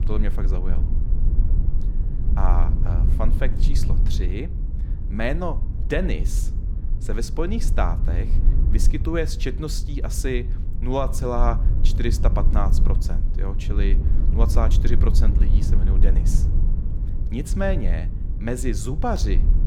To mě fakt zaujalo. A fun fact číslo 3. Jméno Denis se ve Spojených státech vyskytuje s četností asi 0,415 jo? Čili 0,4 lidí se jmenují Denis. Nicméně mezi zubaři